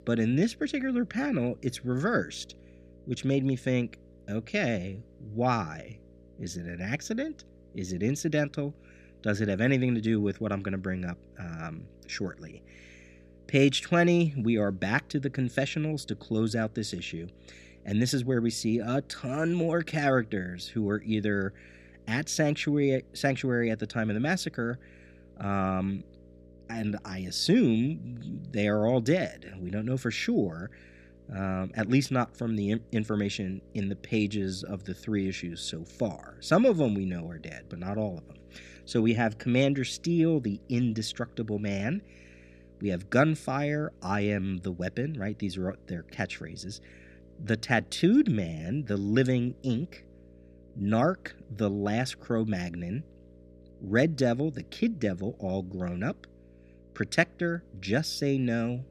But in this particular panel, it's reversed, which made me think okay, why? Is it an accident? Is it incidental? Does it have anything to do with what I'm going to bring up um, shortly? Page 20, we are back to the confessionals to close out this issue. And this is where we see a ton more characters who were either at sanctuary sanctuary at the time of the massacre, um, and I assume they are all dead. We don't know for sure, um, at least not from the information in the pages of the three issues so far. Some of them we know are dead, but not all of them. So we have Commander Steel, the indestructible man. We have Gunfire. I am the weapon. Right. These are their catchphrases the tattooed man the living ink narc the last crow magnon red devil the kid devil all grown up protector just say no